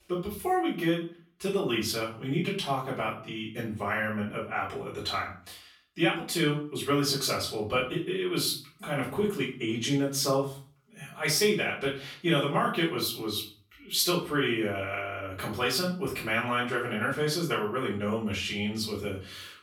but before we get to the lisa we need to talk about the environment of apple at the time the apple ii was really successful but it, it was kind of quickly aging itself i say that but you know the market was was Still pretty uh, complacent with command line driven interfaces. There were really no machines with a